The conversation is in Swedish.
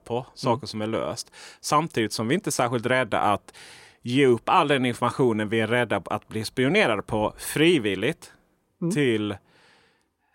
på, saker mm. som är löst. Samtidigt som vi inte är särskilt rädda att ge upp all den informationen vi är rädda att bli spionerade på frivilligt mm. till